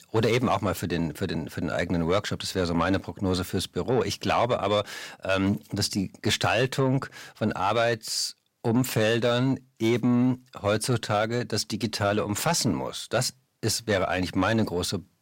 oder eben auch mal für den, für den, für den eigenen Workshop. Das wäre so meine Prognose fürs Büro. Ich glaube aber, ähm, dass die Gestaltung von Arbeits Umfeldern eben heutzutage das Digitale umfassen muss. Das ist, wäre eigentlich meine große